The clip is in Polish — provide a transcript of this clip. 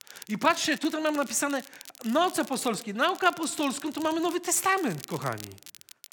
I patrzcie, tutaj mam napisane noce apostolskiej, nauka apostolską to mamy nowy testament, kochani.